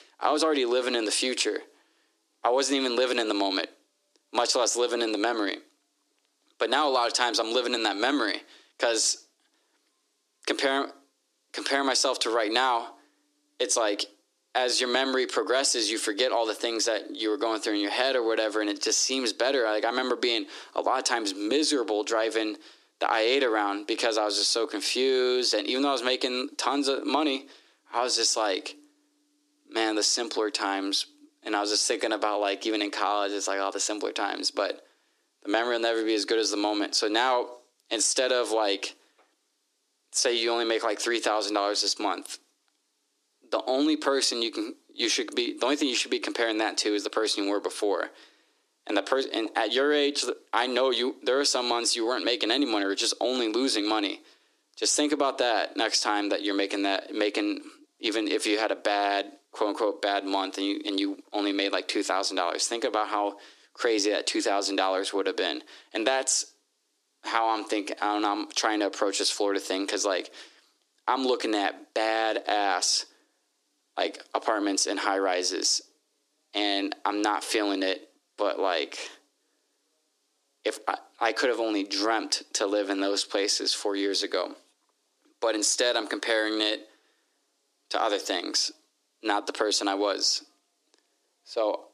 I was already living in the future. I wasn't even living in the moment, much less living in the memory. But now, a lot of times, I'm living in that memory because comparing compare myself to right now, it's like, as your memory progresses, you forget all the things that you were going through in your head or whatever, and it just seems better. Like, I remember being a lot of times miserable driving the i8 around because I was just so confused. And even though I was making tons of money, I was just like, man, the simpler times. And I was just thinking about, like, even in college, it's like all oh, the simpler times, but the memory will never be as good as the moment. So now, instead of like, say you only make like $3,000 this month. The only person you can you should be the only thing you should be comparing that to is the person you were before, and the person at your age. I know you. There are some months you weren't making any money, or just only losing money. Just think about that next time that you're making that making. Even if you had a bad quote unquote bad month and you and you only made like two thousand dollars, think about how crazy that two thousand dollars would have been. And that's how I'm thinking. I don't know, I'm trying to approach this Florida thing because like I'm looking at bad-ass like apartments and high-rises and i'm not feeling it but like if I, I could have only dreamt to live in those places four years ago but instead i'm comparing it to other things not the person i was so